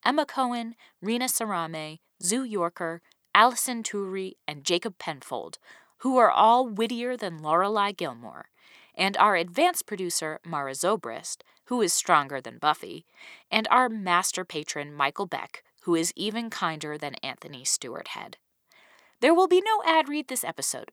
Emma Cohen, Rena Saramé, Zoo Yorker, Allison Turi, and Jacob Penfold, who are all wittier than Lorelei Gilmore, and our advance producer Mara Zobrist, who is stronger than Buffy, and our master patron Michael Beck, who is even kinder than Anthony Stewart Head. There will be no ad read this episode.